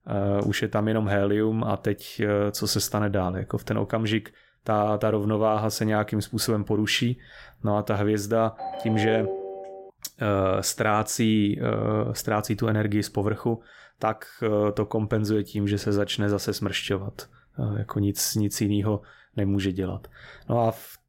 Uh, už je tam jenom helium a teď uh, co se stane dál. Jako v ten okamžik ta, ta rovnováha se nějakým způsobem poruší. No a ta hvězda, tím, že ztrácí uh, uh, tu energii z povrchu, tak uh, to kompenzuje tím, že se začne zase smršťovat. Uh, jako nic nic jiného nemůže dělat. No a v